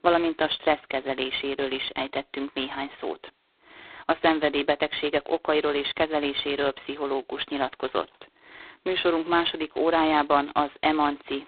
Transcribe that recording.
valamint a stressz kezeléséről is ejtettünk néhány szót. A betegségek okairól és kezeléséről pszichológus nyilatkozott. Műsorunk második órájában az Emanci